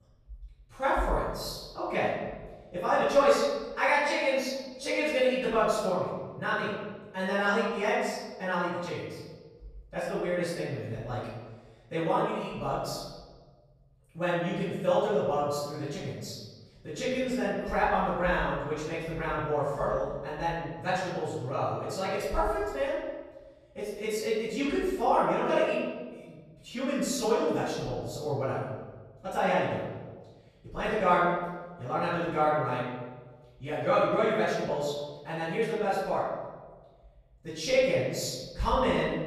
preference okay if i have a choice i got chickens chicken's gonna eat the bugs for me not me and then i'll eat the eggs and i'll eat the chickens that's the weirdest thing to me that like they want you to eat bugs when you can filter the bugs through the chickens the chickens then crap on the ground which makes the ground more fertile and then vegetables grow it's like it's perfect man it's it's it's you could farm you don't gotta eat Human soil vegetables, or whatever. I'll tell you how you do it. You plant the garden, you learn how to do the garden right, you grow, you grow your vegetables, and then here's the best part the chickens come in